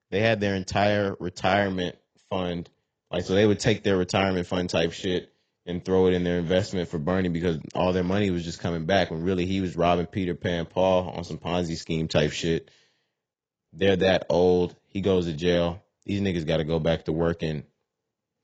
they had their entire retirement fund. Like so they would take their retirement fund type shit. And throw it in their investment for Bernie because all their money was just coming back when really he was robbing Peter Pan Paul on some Ponzi scheme type shit. They're that old. He goes to jail. These niggas got to go back to working,